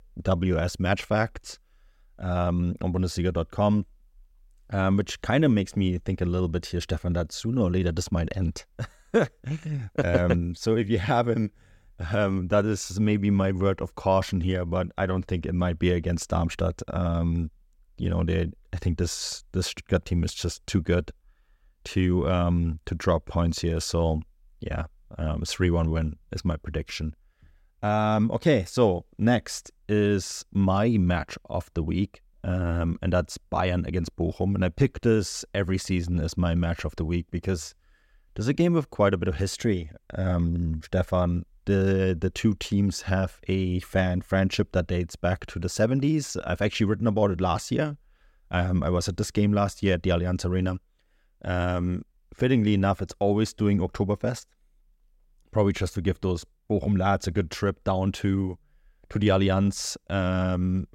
match facts um on Bundesliga.com. Um, which kind of makes me think a little bit here, Stefan, that sooner or later this might end. um, so if you haven't, um, that is maybe my word of caution here, but I don't think it might be against Darmstadt. Um, you know they, I think this this gut team is just too good to um, to drop points here. So yeah. Um, 3-1 win is my prediction. Um, okay, so next is my match of the week, um, and that's Bayern against Bochum. And I pick this every season as my match of the week because there's a game with quite a bit of history. Um, Stefan, the the two teams have a fan friendship that dates back to the 70s. I've actually written about it last year. Um, I was at this game last year at the Allianz Arena. Um, fittingly enough, it's always doing Oktoberfest. Probably just to give those Bochum lads a good trip down to, to the Allianz, um,